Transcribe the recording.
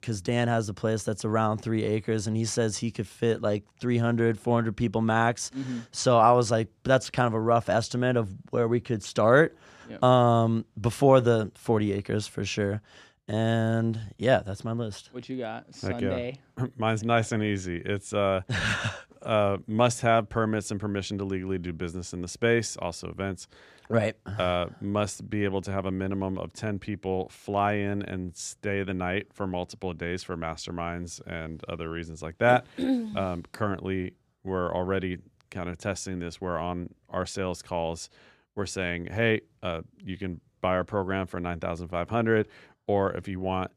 Dan has a place that's around three acres and he says he could fit like 300, 400 people max. Mm-hmm. So I was like, that's kind of a rough estimate of where we could start yeah. um, before the 40 acres for sure and yeah that's my list what you got sunday okay. mine's nice and easy it's uh, uh, must have permits and permission to legally do business in the space also events right uh, must be able to have a minimum of 10 people fly in and stay the night for multiple days for masterminds and other reasons like that um, currently we're already kind of testing this we're on our sales calls we're saying hey uh, you can buy our program for $9500 or if you want,